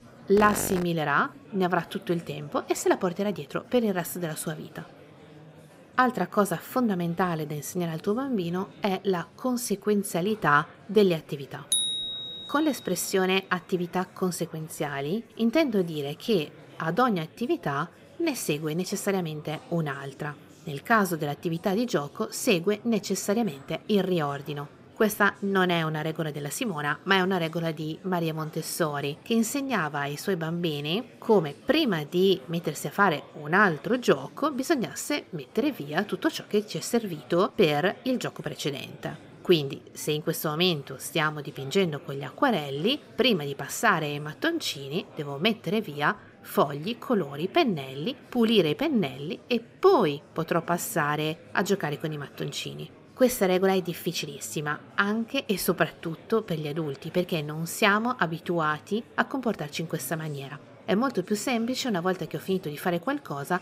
L'assimilerà, ne avrà tutto il tempo e se la porterà dietro per il resto della sua vita. Altra cosa fondamentale da insegnare al tuo bambino è la conseguenzialità delle attività. Con l'espressione attività conseguenziali intendo dire che ad ogni attività ne segue necessariamente un'altra. Nel caso dell'attività di gioco segue necessariamente il riordino. Questa non è una regola della Simona, ma è una regola di Maria Montessori, che insegnava ai suoi bambini come prima di mettersi a fare un altro gioco bisognasse mettere via tutto ciò che ci è servito per il gioco precedente. Quindi se in questo momento stiamo dipingendo con gli acquarelli, prima di passare ai mattoncini devo mettere via fogli, colori, pennelli, pulire i pennelli e poi potrò passare a giocare con i mattoncini. Questa regola è difficilissima anche e soprattutto per gli adulti perché non siamo abituati a comportarci in questa maniera. È molto più semplice, una volta che ho finito di fare qualcosa,